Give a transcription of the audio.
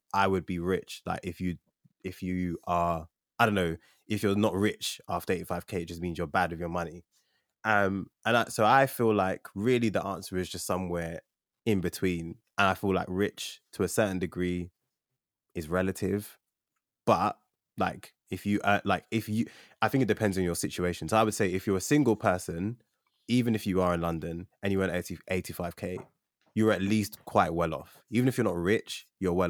I would be rich. Like, if you if you are I don't know if you're not rich after 85k it just means you're bad with your money um and I, so I feel like really the answer is just somewhere in between and I feel like rich to a certain degree is relative but like if you uh, like if you I think it depends on your situation so I would say if you're a single person even if you are in London and you earn 80, 85k you're at least quite well off even if you're not rich you're